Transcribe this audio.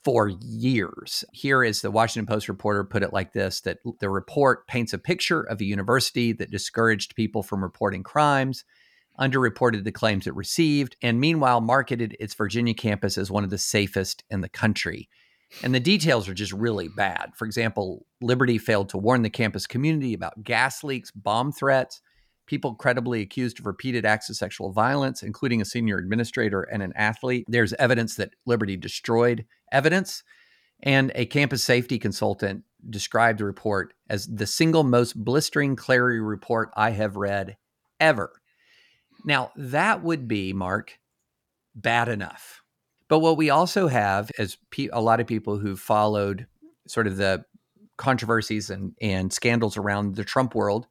for years. Here is the Washington Post reporter put it like this that the report paints a picture of a university that discouraged people from reporting crimes. Underreported the claims it received, and meanwhile, marketed its Virginia campus as one of the safest in the country. And the details are just really bad. For example, Liberty failed to warn the campus community about gas leaks, bomb threats, people credibly accused of repeated acts of sexual violence, including a senior administrator and an athlete. There's evidence that Liberty destroyed evidence. And a campus safety consultant described the report as the single most blistering Clary report I have read ever. Now, that would be, Mark, bad enough. But what we also have, as pe- a lot of people who followed sort of the controversies and, and scandals around the Trump world,